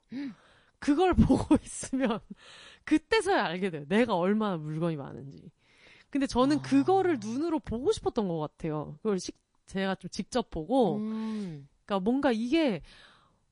그걸 보고 있으면 그때서야 알게 돼 내가 얼마나 물건이 많은지. 근데 저는 그거를 눈으로 보고 싶었던 것 같아요. 그걸 제가 좀 직접 보고. 그러니까 뭔가 이게